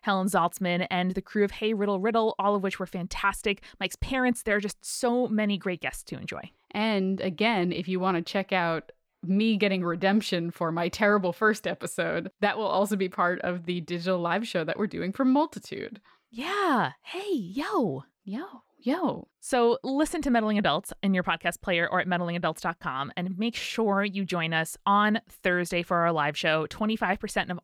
Helen Zaltzman, and the crew of Hey Riddle Riddle, all of which were fantastic. Mike's parents, there are just so many great guests to enjoy and again if you want to check out me getting redemption for my terrible first episode that will also be part of the digital live show that we're doing for multitude yeah hey yo yo Yo. So listen to Meddling Adults in your podcast player or at meddlingadults.com and make sure you join us on Thursday for our live show. 25% of